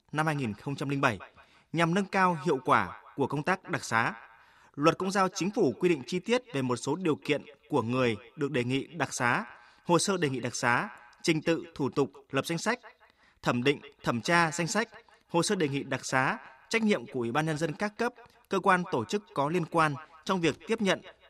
năm 2007 nhằm nâng cao hiệu quả của công tác đặc xá. Luật cũng giao chính phủ quy định chi tiết về một số điều kiện của người được đề nghị đặc xá, hồ sơ đề nghị đặc xá, trình tự thủ tục lập danh sách, thẩm định, thẩm tra danh sách, hồ sơ đề nghị đặc xá, trách nhiệm của Ủy ban nhân dân các cấp, cơ quan tổ chức có liên quan trong việc tiếp nhận,